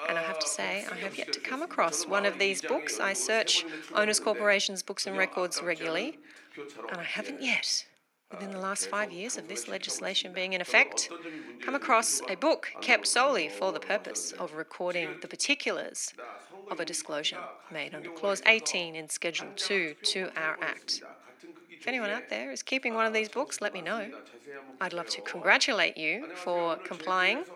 and I have to say I have yet to come across one of these books. I search Owners' Corporation's books and records regularly, and I haven't yet. Within the last five years of this legislation being in effect, come across a book kept solely for the purpose of recording the particulars of a disclosure made under Clause 18 in Schedule 2 to our Act. If anyone out there is keeping one of these books, let me know. I'd love to congratulate you for complying